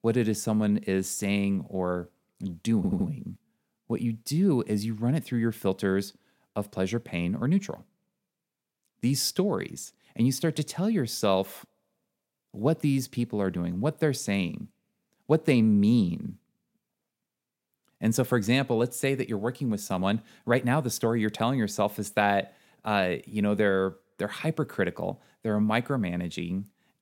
what it is someone is saying or doing, what you do is you run it through your filters of pleasure, pain, or neutral. These stories, and you start to tell yourself what these people are doing, what they're saying, what they mean. And so, for example, let's say that you're working with someone right now. The story you're telling yourself is that, uh, you know, they're they're hypercritical, they're micromanaging,